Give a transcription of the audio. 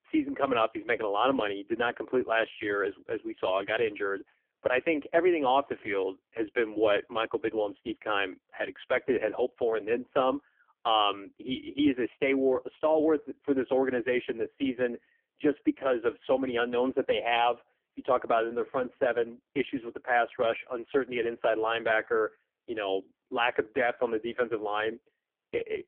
season coming up. He's making a lot of money. He Did not complete last year, as, as we saw, got injured. But I think everything off the field has been what Michael Bidwell and Steve Kime had expected, had hoped for, and then some. Um, he he is a stay war, a stalwart for this organization this season just because of so many unknowns that they have. You talk about in their front seven, issues with the pass rush, uncertainty at inside linebacker, you know, lack of depth on the defensive line.